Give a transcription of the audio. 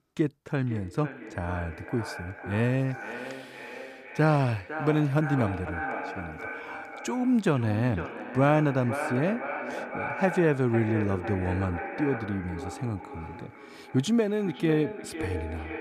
깨털면서 잘 듣고 있어요. 예. 자 이번엔 현디 맘대로 시간입니다. 조금 전에 브라이 아담스의 Have You Ever Really Loved a Woman 띄워드리면서 생각한 건데 요즘에는 이렇게 스페인이나